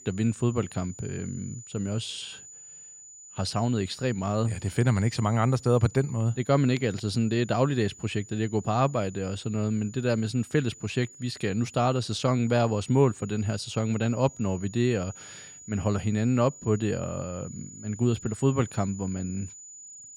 at vinde fodboldkamp, øhm, som jeg også har savnet ekstremt meget. Ja, det finder man ikke så mange andre steder på den måde. Det gør man ikke, altså sådan, det er et dagligdagsprojekt, det er at gå på arbejde og sådan noget, men det der med sådan et fælles projekt, vi skal, nu starter sæsonen, hvad er vores mål for den her sæson, hvordan opnår vi det, og man holder hinanden op på det, og man går ud og spiller fodboldkamp, hvor man,